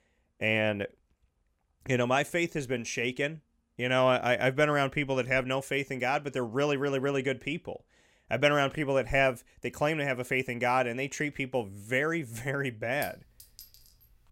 And, you know, my faith has been shaken. You know, I, I've been around people that have no faith in God, but they're really, really, really good people. I've been around people that have, they claim to have a faith in God and they treat people very, very bad.